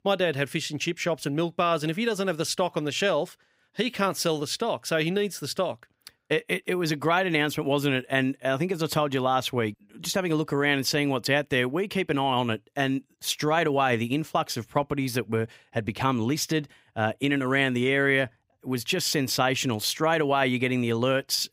my dad had fish and chip shops and milk bars, and if he doesn't have the stock on the shelf, he can't sell the stock, so he needs the stock. It, it, it was a great announcement, wasn't it? And I think, as I told you last week, just having a look around and seeing what's out there, we keep an eye on it, and straight away, the influx of properties that were had become listed uh, in and around the area was just sensational straight away you're getting the alerts